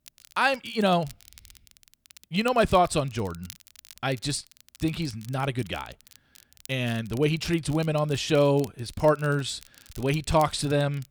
I'm, you know, you know my thoughts on Jordan i just think he's not a good guy and the way he treats women on the show his partners the way he talks to them